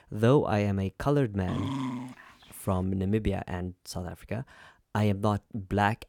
though I am a colored man from Namibia and South Africa, I am not black